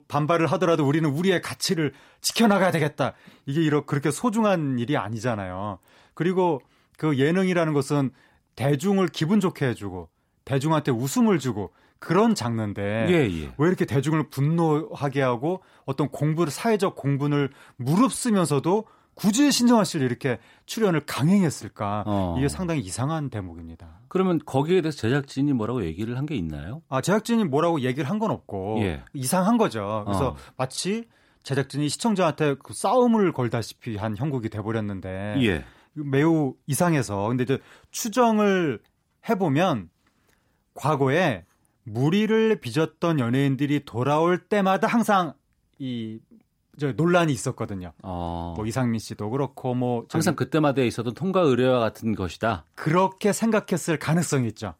반발을 하더라도 우리는 우리의 가치를 지켜나가야 되겠다. 이게 이렇 그렇게 소중한 일이 아니잖아요. 그리고 그 예능이라는 것은 대중을 기분 좋게 해주고 대중한테 웃음을 주고. 그런 장르인데 예, 예. 왜 이렇게 대중을 분노하게 하고 어떤 공부 를 사회적 공분을 무릅쓰면서도 굳이 신정하실 이렇게 출연을 강행했을까 어. 이게 상당히 이상한 대목입니다. 그러면 거기에 대해서 제작진이 뭐라고 얘기를 한게 있나요? 아 제작진이 뭐라고 얘기를 한건 없고 예. 이상한 거죠. 그래서 어. 마치 제작진이 시청자한테 그 싸움을 걸다시피 한 형국이 돼 버렸는데 예. 매우 이상해서 근데 이제 추정을 해 보면 과거에 무리를 빚었던 연예인들이 돌아올 때마다 항상 이 저, 논란이 있었거든요. 어. 뭐 이상민 씨도 그렇고 뭐 저기, 항상 그때마다 있었던 통과 의뢰와 같은 것이다. 그렇게 생각했을 가능성이 있죠.